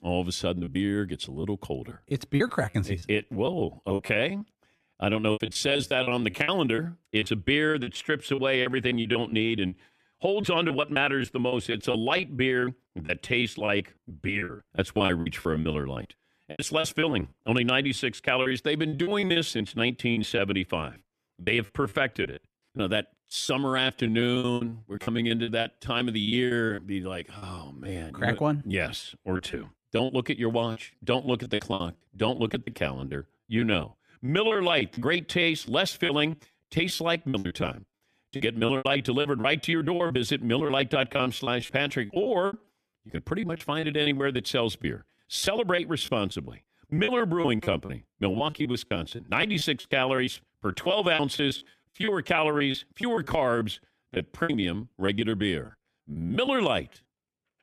all of a sudden the beer gets a little colder it's beer cracking season. it, it whoa okay i don't know if it says that on the calendar it's a beer that strips away everything you don't need and holds on to what matters the most it's a light beer that tastes like beer that's why i reach for a miller light and it's less filling only 96 calories they've been doing this since 1975 they have perfected it you know that summer afternoon we're coming into that time of the year be like oh man crack You're, one yes or two don't look at your watch don't look at the clock don't look at the calendar you know miller light the great taste less filling tastes like miller time to get miller lite delivered right to your door visit MillerLite.com slash patrick or you can pretty much find it anywhere that sells beer celebrate responsibly miller brewing company milwaukee wisconsin ninety six calories per twelve ounces fewer calories fewer carbs than premium regular beer miller lite.